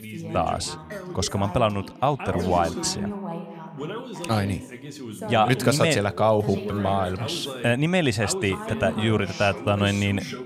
taas, koska mä oon pelannut Outer Wildsia. Ai niin. Ja nyt minne, siellä kauhuun maailmassa. Nimellisesti tätä juuri tätä tota noin, niin